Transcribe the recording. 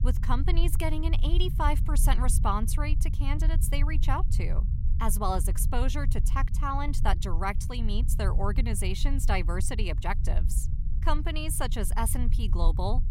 with companies getting an 85% response rate to candidates they reach out to. As well as exposure to tech talent that directly meets their organization's diversity objectives, companies such as S&P Global,